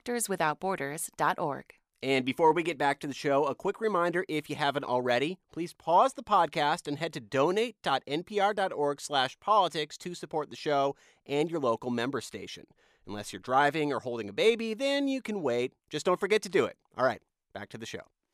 And before we get back to the show, a quick reminder if you haven't already, please pause the podcast and head to donate.npr.org/politics to support the show and your local member station. Unless you're driving or holding a baby, then you can wait, just don't forget to do it. All right, back to the show